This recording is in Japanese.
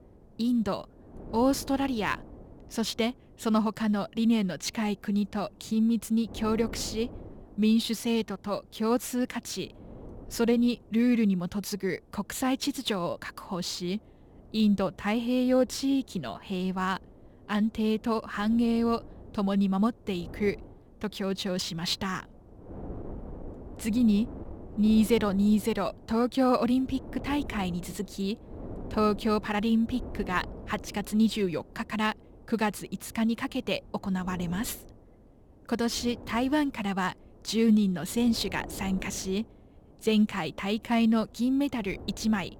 、インド、オーストラリアそしてその他の理念の近い国と緊密に協力し民主制度と共通価値、それにルールに基づく国際秩序を確保し、インド太平洋地域の平和、安定と繁栄を共に守っていくと強調しました次に2020東京オリンピック大会に続き、東京パラリンピックが8月24日から9月5日にかけて行われます。今年台湾からは10人の選手が参加し、前回大会の銀メダル1枚